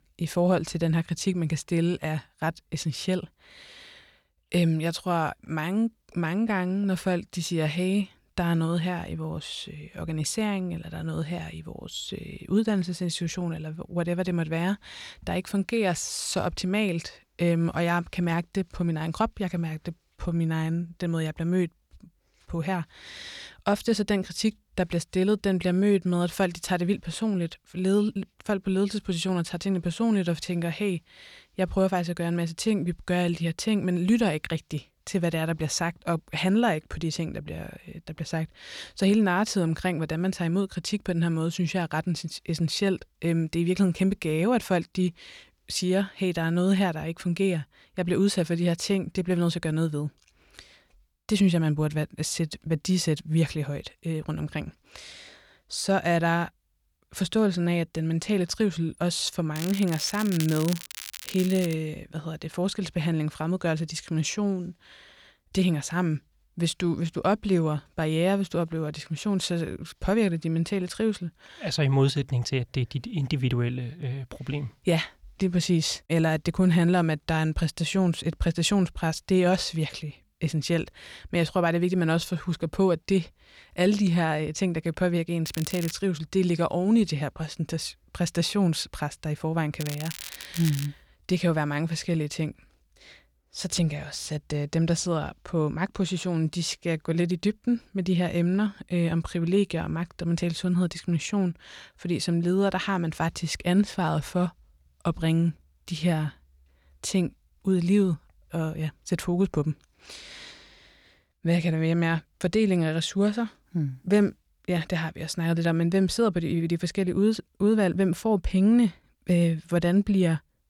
i forhold til den her kritik, man kan stille, er ret essentiel. Øhm, jeg tror, mange mange gange, når folk de siger, hey der er noget her i vores organisering, eller der er noget her i vores uddannelsesinstitution, eller whatever det måtte være, der ikke fungerer så optimalt. Og jeg kan mærke det på min egen krop, jeg kan mærke det på min egen, den måde, jeg bliver mødt på her. Ofte så den kritik, der bliver stillet, den bliver mødt med, at folk de tager det vildt personligt. Folk på ledelsespositioner tager tingene personligt og tænker, hey, jeg prøver faktisk at gøre en masse ting, vi gør alle de her ting, men lytter ikke rigtigt til, hvad det er, der bliver sagt, og handler ikke på de ting, der bliver, der bliver sagt. Så hele narrativet omkring, hvordan man tager imod kritik på den her måde, synes jeg er ret essentielt. Det er i virkeligheden en kæmpe gave, at folk de siger, hey, der er noget her, der ikke fungerer. Jeg bliver udsat for de her ting, det bliver vi nødt til at gøre noget ved. Det synes jeg, man burde sætte værdisæt virkelig højt rundt omkring. Så er der forståelsen af, at den mentale trivsel også for mange hænger sammen med hele hvad hedder det, forskelsbehandling, fremmedgørelse, diskrimination, det hænger sammen. Hvis du, hvis du oplever barriere, hvis du oplever diskrimination, så påvirker det din mentale trivsel. Altså i modsætning til, at det er dit individuelle øh, problem? Ja, det er præcis. Eller at det kun handler om, at der er en præstations, et præstationspres, det er også virkelig essentielt. Men jeg tror bare, det er vigtigt, at man også får husker på, at det, alle de her ting, der kan påvirke ens mentale trivsel, det ligger oven i det her præstationspres, der i forvejen kan være. Mm. Det kan jo være mange forskellige ting. Så tænker jeg også, at dem, der sidder på magtpositionen, de skal gå lidt i dybden med de her emner øh, om privilegier, og magt og taler sundhed og diskrimination. Fordi som leder, der har man faktisk ansvaret for at bringe de her ting ud i livet og ja, sætte fokus på dem. Hvad kan der være mere? Fordeling af ressourcer. Hmm. Hvem, ja, det har vi også snakket lidt om, men hvem sidder på de, de forskellige udvalg? Hvem får pengene? Hvordan bliver